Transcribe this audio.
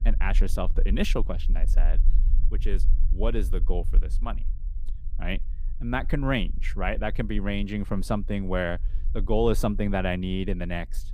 and ask yourself the initial question i said which is what is the goal for this money right and that can range right that can be ranging from something where the goal is something that i need in the next